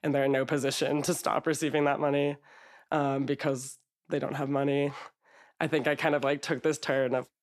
and they're in no position to stop receiving that money um, because they don't have money i think i kind of like took this turn of